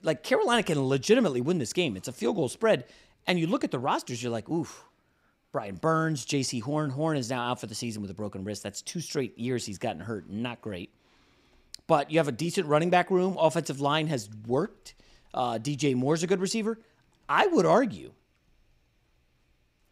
like Carolina can legitimately win this game. It's a field goal spread. And you look at the rosters, you're like, oof, Brian Burns, JC Horn. Horn is now out for the season with a broken wrist. That's two straight years he's gotten hurt. And not great. But you have a decent running back room, offensive line has worked. Uh, dj moore's a good receiver i would argue